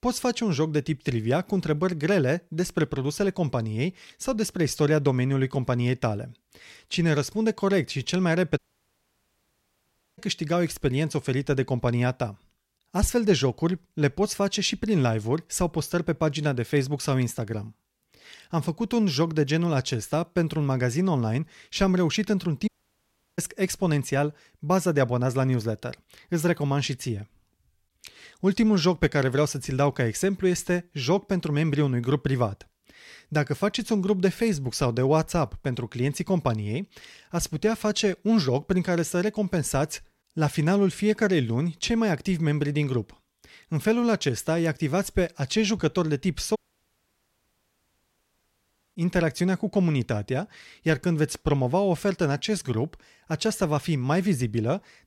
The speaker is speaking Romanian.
poți face un joc de tip trivia cu întrebări grele despre produsele companiei sau despre istoria domeniului companiei tale. Cine răspunde corect și cel mai repede poate câștiga o experiență oferită de compania ta. Astfel de jocuri le poți face și prin live-uri sau postări pe pagina de Facebook sau Instagram. Am făcut un joc de genul acesta pentru un magazin online și am reușit într-un timp cresc exponențial baza de abonați la newsletter. Îți recomand și ție! Ultimul joc pe care vreau să-ți-l dau ca exemplu este joc pentru membrii unui grup privat. Dacă faceți un grup de Facebook sau de WhatsApp pentru clienții companiei, ați putea face un joc prin care să recompensați la finalul fiecarei luni cei mai activi membri din grup. În felul acesta, îi activați pe acești jucători de tip socializers interacțiunea cu comunitatea, iar când veți promova o ofertă în acest grup, aceasta va fi mai vizibilă